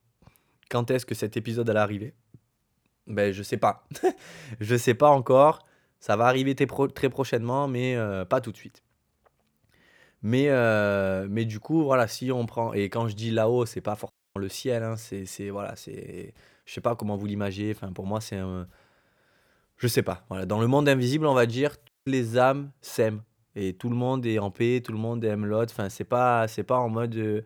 quand est-ce que cet épisode allait arriver. Ben, je ne sais pas. je ne sais pas encore. Ça va arriver très, pro- très prochainement, mais euh, pas tout de suite. Mais, euh, mais du coup voilà si on prend et quand je dis là-haut c'est pas forcément le ciel Je hein. c'est, c'est voilà c'est je sais pas comment vous l'imaginez enfin pour moi c'est un... je ne sais pas voilà. dans le monde invisible on va dire toutes les âmes s'aiment et tout le monde est en paix tout le monde aime l'autre enfin c'est pas c'est pas en mode